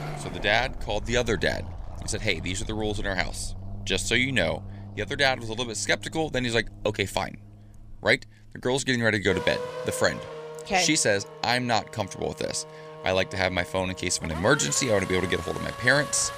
So the dad called the other dad and said, Hey, these are the rules in our house. Just so you know. The other dad was a little bit skeptical. Then he's like, Okay, fine. Right? The girl's getting ready to go to bed. The friend. She says, I'm not comfortable with this. I like to have my phone in case of an emergency. I want to be able to get a hold of my parents.